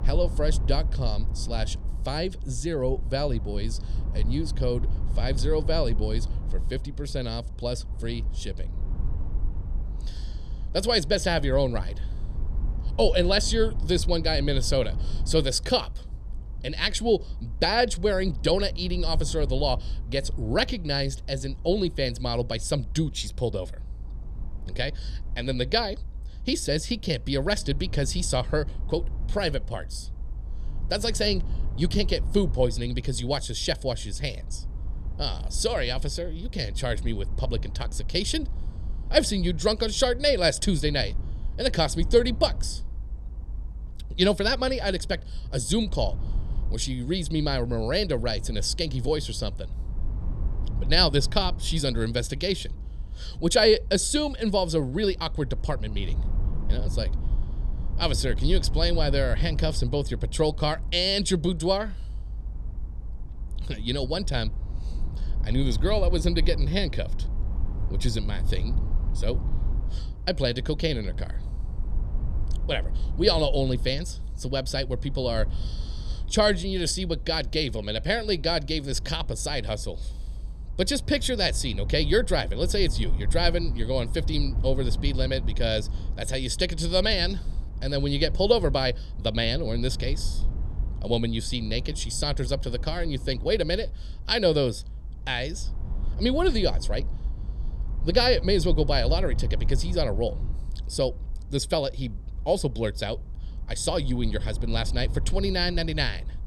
HelloFresh.com slash 50ValleyBoys and use code 50ValleyBoys for 50% off plus free shipping. That's why it's best to have your own ride. Oh, unless you're this one guy in Minnesota. So this cup. An actual badge wearing donut eating officer of the law gets recognized as an OnlyFans model by some dude she's pulled over. Okay? And then the guy, he says he can't be arrested because he saw her, quote, private parts. That's like saying you can't get food poisoning because you watch the chef wash his hands. Ah, oh, sorry, officer, you can't charge me with public intoxication. I've seen you drunk on Chardonnay last Tuesday night, and it cost me 30 bucks. You know, for that money, I'd expect a Zoom call where she reads me my Miranda rights in a skanky voice or something. But now this cop, she's under investigation, which I assume involves a really awkward department meeting. You know, it's like, Officer, can you explain why there are handcuffs in both your patrol car and your boudoir? you know, one time, I knew this girl that was into getting handcuffed, which isn't my thing, so I planted cocaine in her car. Whatever. We all know OnlyFans. It's a website where people are... Charging you to see what God gave him. And apparently God gave this cop a side hustle. But just picture that scene, okay? You're driving. Let's say it's you. You're driving, you're going fifteen over the speed limit because that's how you stick it to the man. And then when you get pulled over by the man, or in this case, a woman you see naked, she saunters up to the car and you think, wait a minute, I know those eyes. I mean, what are the odds, right? The guy may as well go buy a lottery ticket because he's on a roll. So this fella, he also blurts out. I saw you and your husband last night for